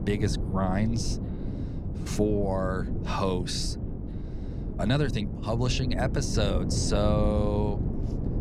biggest grinds for hosts. Another thing, publishing episodes. So,